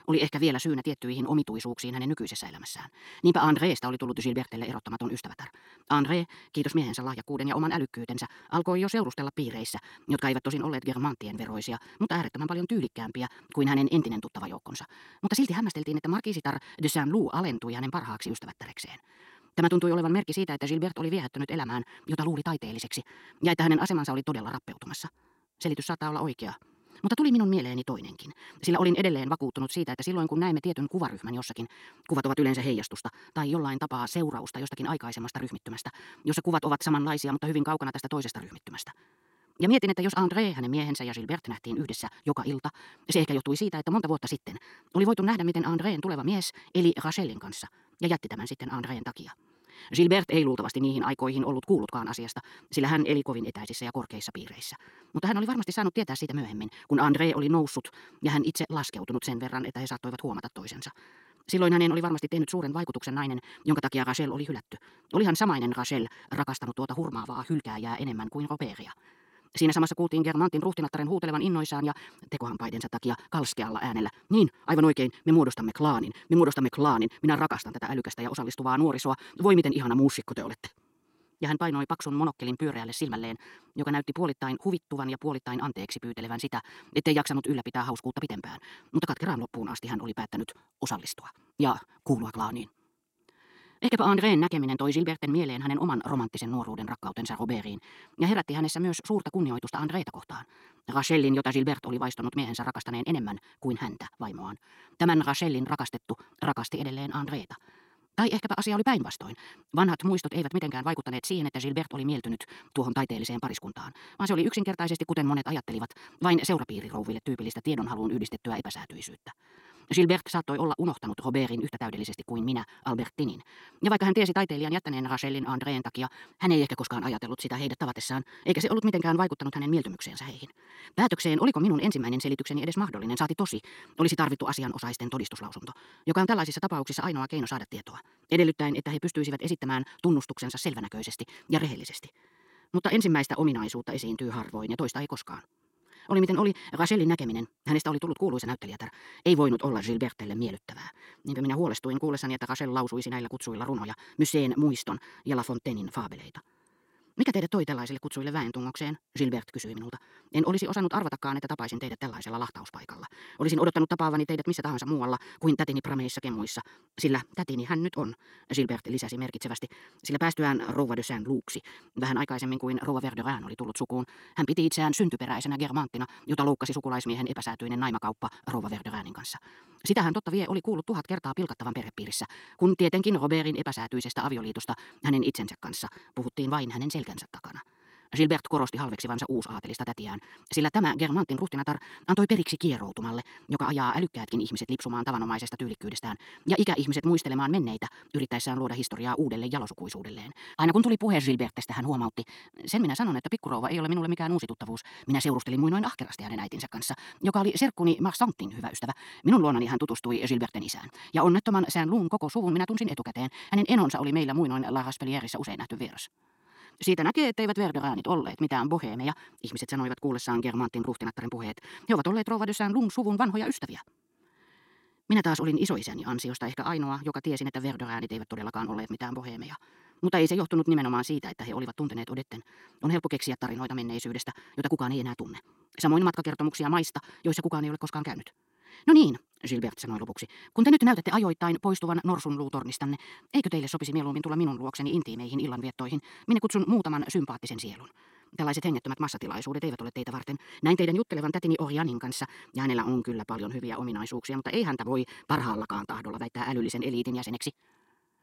oli ehkä vielä syynä tiettyihin omituisuuksiin hänen nykyisessä elämässään. Niinpä Andreesta oli tullut Gilbertelle erottamaton ystävätar. André, kiitos miehensä lahjakkuuden ja oman älykkyytensä, alkoi jo seurustella piireissä, jotka eivät tosin olleet germantien veroisia, mutta äärettömän paljon tyylikkäämpiä kuin hänen entinen tuttava joukkonsa. Mutta silti hämmästeltiin, että Markiisitar de Saint-Lou alentui hänen parhaaksi ystävättärekseen. Tämä tuntui olevan merkki siitä, että Gilbert oli viehättänyt elämään, jota luuli taiteelliseksi, ja että hänen asemansa oli todella rappeutumassa. Selitys saattaa olla oikea. Mutta tuli minun mieleeni toinenkin, sillä olin edelleen vakuuttunut siitä, että silloin kun näemme tietyn kuvaryhmän jossakin, kuvat ovat yleensä heijastusta tai jollain tapaa seurausta jostakin aikaisemmasta ryhmittymästä, jossa kuvat ovat samanlaisia, mutta hyvin kaukana tästä toisesta ryhmittymästä. Ja mietin, että jos André, hänen miehensä ja Gilbert nähtiin yhdessä joka ilta, se ehkä johtui siitä, että monta vuotta sitten oli voitu nähdä, miten Andreen tuleva mies eli Rachelin kanssa ja jätti tämän sitten Andreen takia. Gilbert ei luultavasti niihin aikoihin ollut kuullutkaan asiasta, sillä hän eli kovin etäisissä ja korkeissa piireissä. Mutta hän oli varmasti saanut tietää siitä myöhemmin, kun André oli noussut ja hän itse laskeutunut sen verran, että he saattoivat huomata toisensa. Silloin hänen oli varmasti tehnyt suuren vaikutuksen nainen, jonka takia Rachel oli hylätty. Olihan samainen Rachel rakastanut tuota hurmaavaa hylkääjää enemmän kuin Robertia. Siinä samassa kuultiin Germantin ruhtinattaren huutelevan innoissaan ja tekohampaidensa takia kalskealla äänellä. Niin, aivan oikein, me muodostamme klaanin. Me muodostamme klaanin. Minä rakastan tätä älykästä ja osallistuvaa nuorisoa. Voi miten ihana muussikko te olette ja hän painoi paksun monokkelin pyöreälle silmälleen, joka näytti puolittain huvittuvan ja puolittain anteeksi pyytelevän sitä, ettei jaksanut ylläpitää hauskuutta pitempään. Mutta katkeraan loppuun asti hän oli päättänyt osallistua ja kuulua klaaniin. Ehkäpä Andreen näkeminen toi Gilberten mieleen hänen oman romanttisen nuoruuden rakkautensa Robertiin, ja herätti hänessä myös suurta kunnioitusta Andreeta kohtaan. Rachelin, jota Gilbert oli vaistonut miehensä rakastaneen enemmän kuin häntä vaimoaan. Tämän Rachelin rakastettu rakasti edelleen Andreeta. Tai ehkäpä asia oli päinvastoin. Vanhat muistot eivät mitenkään vaikuttaneet siihen, että Gilbert oli mieltynyt tuohon taiteelliseen pariskuntaan, vaan se oli yksinkertaisesti, kuten monet ajattelivat, vain seurapiirirouville tyypillistä tiedonhaluun yhdistettyä epäsäätyisyyttä. Gilbert saattoi olla unohtanut Robertin yhtä täydellisesti kuin minä, Albertinin. Ja vaikka hän tiesi taiteilijan jättäneen Rachelin Andreen takia, hän ei ehkä koskaan ajatellut sitä heidät tavatessaan, eikä se ollut mitenkään vaikuttanut hänen mieltymykseensä heihin. Päätökseen oliko minun ensimmäinen selitykseni edes mahdollinen saati tosi olisi tarvittu asianosaisten todistuslausunto joka on tällaisissa tapauksissa ainoa keino saada tietoa edellyttäen että he pystyisivät esittämään tunnustuksensa selvänäköisesti ja rehellisesti mutta ensimmäistä ominaisuutta esiintyy harvoin ja toista ei koskaan oli miten oli Rachelin näkeminen hänestä oli tullut kuuluisa näyttelijätär ei voinut olla Gilbertelle miellyttävää. Niinpä minä huolestuin kuullessani, että Rachel lausuisi näillä kutsuilla runoja – myseen muiston ja La Fontainein faabeleita. Mikä teidät toi tällaisille kutsuille väentungokseen? Gilbert kysyi minulta. En olisi osannut arvatakaan, että tapaisin teidät tällaisella lahtauspaikalla. Olisin odottanut tapaavani teidät missä tahansa muualla kuin tätini prameissa kemuissa – sillä tätini hän nyt on, Gilbert lisäsi merkitsevästi, sillä päästyään Rouva de Saint Luuksi, vähän aikaisemmin kuin Rouva oli tullut sukuun, hän piti itseään syntyperäisenä germanttina, jota loukkasi sukulaismiehen epäsäätyinen naimakauppa Rouva kanssa. Sitähän totta vie oli kuullut tuhat kertaa pilkattavan perhepiirissä, kun tietenkin Robertin epäsäätyisestä avioliitosta hänen itsensä kanssa puhuttiin vain hänen selkänsä takana. Gilbert korosti halveksivansa uusaatelista tätiään sillä tämä Germantin ruhtinatar antoi periksi kieroutumalle, joka ajaa älykkäätkin ihmiset lipsumaan tavanomaisesta tyylikkyydestään ja ikäihmiset muistelemaan menneitä yrittäessään luoda historiaa uudelle jalosukuisuudelleen. Aina kun tuli puhe Gilbertestä, hän huomautti, sen minä sanon, että pikkurouva ei ole minulle mikään uusi tuttavuus. Minä seurustelin muinoin ahkerasti hänen äitinsä kanssa, joka oli serkkuni Marsantin hyvä ystävä. Minun luonani hän tutustui Gilberten isään, ja onnettoman sään luun koko suvun minä tunsin etukäteen. Hänen enonsa oli meillä muinoin La erissä usein nähty vieras. Siitä näkee, etteivät verderäänit olleet mitään boheemeja, ihmiset sanoivat kuullessaan Germantin ruhtinattaren puheet. He ovat olleet rouvadessaan luun suvun vanhoja ystäviä. Minä taas olin isoisäni ansiosta ehkä ainoa, joka tiesin, että verdoräänit eivät todellakaan olleet mitään boheemeja. Mutta ei se johtunut nimenomaan siitä, että he olivat tunteneet odetten. On helppo keksiä tarinoita menneisyydestä, jota kukaan ei enää tunne. Samoin matkakertomuksia maista, joissa kukaan ei ole koskaan käynyt. No niin, Gilbert sanoi lopuksi, kun te nyt näytätte ajoittain poistuvan norsunluutornistanne, Eikö teille sopisi mieluummin tulla minun luokseni intiimeihin illanviettoihin, minne kutsun muutaman sympaattisen sielun? Tällaiset hengettömät massatilaisuudet eivät ole teitä varten. Näin teidän juttelevan tätini Orjanin kanssa, ja hänellä on kyllä paljon hyviä ominaisuuksia, mutta ei häntä voi parhaallakaan tahdolla väittää älyllisen eliitin jäseneksi.